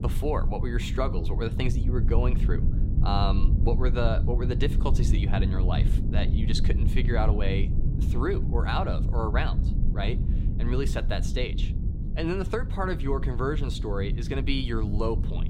before. What were your struggles? What were the things that you were going through? Um, what were the what were the difficulties that you had in your life that you just couldn't figure out a way through or out of or around, right? And really set that stage. And then the third part of your conversion story is going to be your low